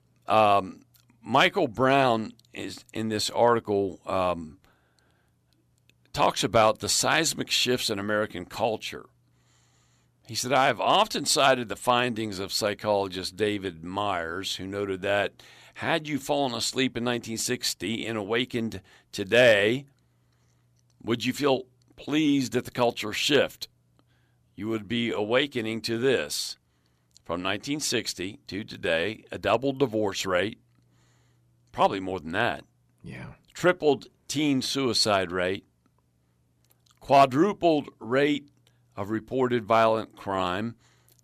Um, Michael Brown is, in this article um, talks about the seismic shifts in American culture. He said, I have often cited the findings of psychologist David Myers, who noted that had you fallen asleep in 1960 and awakened today, would you feel pleased at the cultural shift? You would be awakening to this. From 1960 to today, a double divorce rate, probably more than that. Yeah, tripled teen suicide rate, quadrupled rate of reported violent crime,